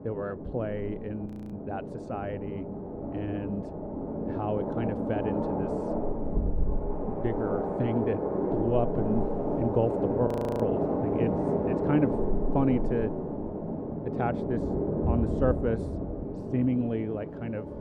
there were a play in that society and how it kind of fed into this bigger thing that blew up and engulfed the world like it's it's kind of funny to attach this on the surface seemingly like kind of